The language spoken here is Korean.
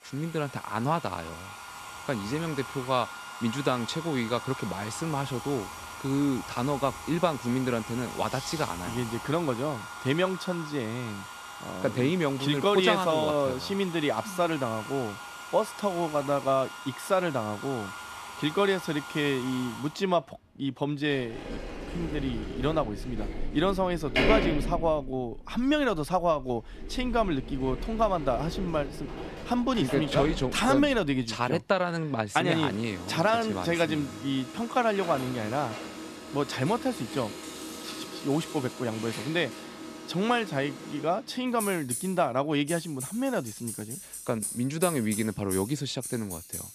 국민들한테 안 와닿아요. 그러니까 이재명 대표가 민주당 최고위가 그렇게 말씀하셔도 그 단어가 일반 국민들한테는 와닿지가 않아요. 이게 이제 그런 거죠. 대명천지에 어 그러니까 대의명분을 포장해서 시민들이 압살을 당하고 음. 버스 타고 가다가 익사를 당하고 길거리에서 이렇게 이 묻지마 폭이 범죄 이 폭행들이 일어나고 있습니다. 이런 상황에서 누가 지금 사과하고 한 명이라도 사과하고 책임감을 느끼고 통감한다 하신 말씀 한 분이 그러니까 있습니까? 다이라도 얘기해 주 잘했다라는 말씀이 아니, 아니에요. 아니, 잘한 제가 지금 이 평가를 하려고 하는 게 아니라 뭐 잘못할 수 있죠. 50보 100보 양보해서 근데 정말 자기가 책임감을 느낀다라고 얘기하신 분한 명이라도 있습니까 지금? 그러니까 민주당의 위기는 바로 여기서 시작되는 것 같아요.